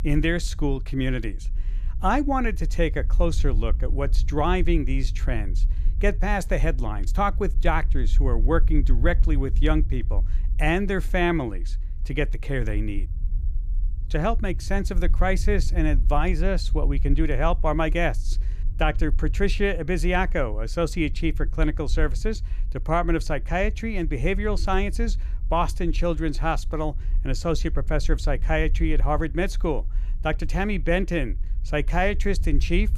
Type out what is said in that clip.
in their school communities. I wanted to take a closer look at what's driving these trends, get past the headlines, talk with doctors who are working directly with young people and their families to get the care they need. To help make sense of the crisis and advise us what we can do to help, are my guests Dr. Patricia Abiziaco, Associate Chief for Clinical Services, Department of Psychiatry and Behavioral Sciences, Boston Children's Hospital, and Associate Professor of Psychiatry at Harvard Med School. Dr. Tammy Benton, Psychiatrist in Chief